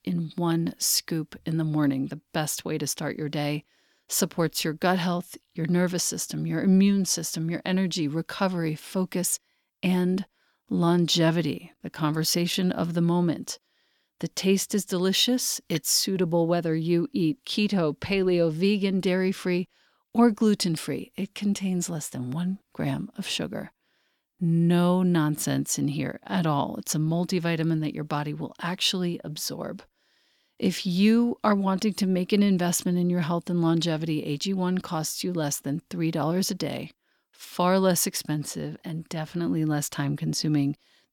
in one scoop in the morning, the best way to start your day. Supports your gut health, your nervous system, your immune system, your energy, recovery, focus, and longevity. The conversation of the moment. The taste is delicious. It's suitable whether you eat keto, paleo, vegan, dairy free, or gluten free. It contains less than one gram of sugar. No nonsense in here at all. It's a multivitamin that your body will actually absorb. If you are wanting to make an investment in your health and longevity, AG1 costs you less than $3 a day, far less expensive and definitely less time consuming